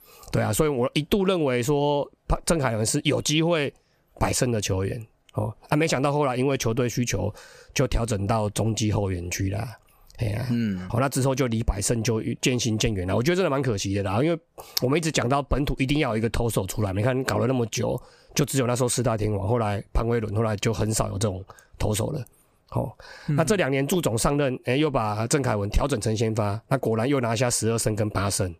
，对啊，所以我一度认为说潘郑凯伦是有机会百胜的球员哦，啊，没想到后来因为球队需求就调整到中继后援区啦。哎呀、啊，嗯，好、哦，那之后就离百胜就渐行渐远了，我觉得真的蛮可惜的啦，因为我们一直讲到本土一定要有一个投手出来，你看搞了那么久。就只有那时候四大天王，后来潘威伦，后来就很少有这种投手了。哦，嗯、那这两年朱总上任，欸、又把郑凯文调整成先发，那果然又拿下十二胜跟八胜